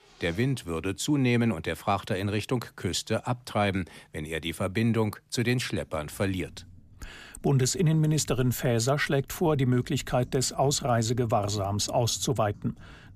Der Wind würde zunehmen und der Frachter in Richtung Küste abtreiben, wenn er die Verbindung zu den Schleppern verliert. Bundesinnenministerin Fäser schlägt vor, die Möglichkeit des Ausreisegewahrsams auszuweiten.